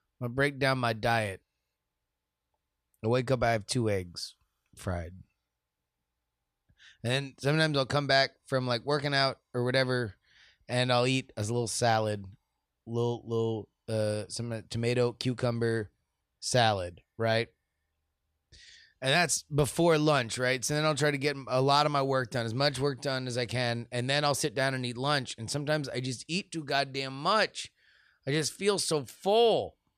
I break down my diet. I wake up, I have two eggs fried. And sometimes I'll come back from like working out or whatever, and I'll eat as a little salad, little little uh some like tomato cucumber salad, right? And that's before lunch, right? So then I'll try to get a lot of my work done, as much work done as I can, and then I'll sit down and eat lunch. And sometimes I just eat too goddamn much. I just feel so full.